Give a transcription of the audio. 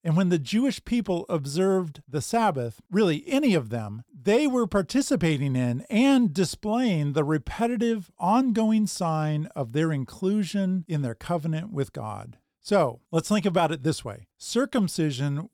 And when the Jewish people observed the Sabbath, really any of them, they were participating in and displaying the repetitive, ongoing sign of their inclusion in their covenant with God. So let's think about it this way. Circumcision